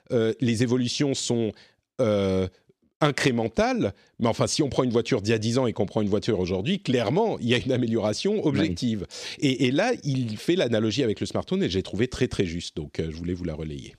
les évolutions sont... Euh, incrémental, mais enfin si on prend une voiture d'il y a 10 ans et qu'on prend une voiture aujourd'hui, clairement, il y a une amélioration objective. Ouais. Et, et là, il fait l'analogie avec le smartphone et j'ai trouvé très très juste, donc je voulais vous la relayer.